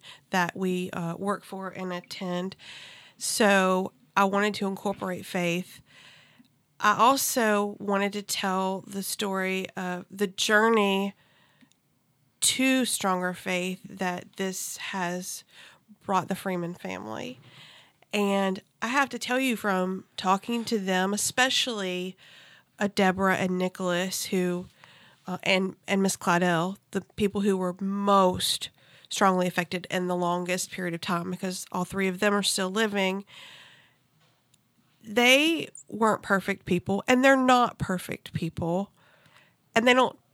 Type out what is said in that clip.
that we uh, work for and attend. So I wanted to incorporate faith. I also wanted to tell the story of the journey to stronger faith that this has brought the Freeman family. And I have to tell you from talking to them, especially Deborah and Nicholas, who uh, and, and Miss Clydell, the people who were most strongly affected in the longest period of time, because all three of them are still living, they weren't perfect people, and they're not perfect people, and they don't